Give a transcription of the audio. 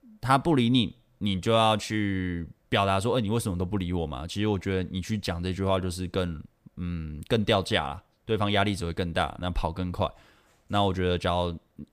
他不理你，你就要去表达说，哎、欸，你为什么都不理我嘛？其实我觉得你去讲这句话就是更，嗯，更掉价了，对方压力只会更大，那跑更快。那我觉得，假如